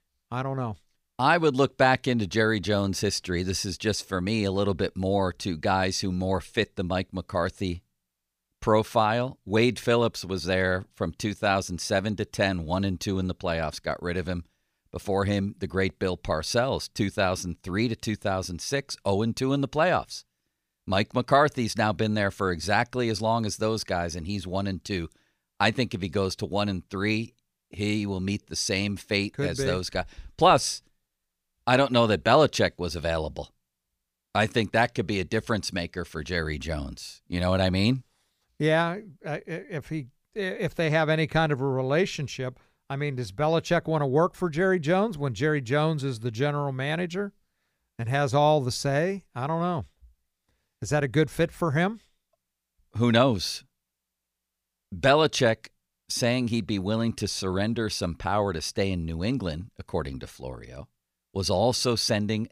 I don't know. I would look back into Jerry Jones' history. This is just for me a little bit more to guys who more fit the Mike McCarthy. Profile Wade Phillips was there from 2007 to 10, one and two in the playoffs. Got rid of him. Before him, the great Bill Parcells, 2003 to 2006, 0 and two in the playoffs. Mike McCarthy's now been there for exactly as long as those guys, and he's one and two. I think if he goes to one and three, he will meet the same fate could as be. those guys. Plus, I don't know that Belichick was available. I think that could be a difference maker for Jerry Jones. You know what I mean? Yeah, if he if they have any kind of a relationship, I mean, does Belichick want to work for Jerry Jones when Jerry Jones is the general manager, and has all the say? I don't know. Is that a good fit for him? Who knows? Belichick saying he'd be willing to surrender some power to stay in New England, according to Florio, was also sending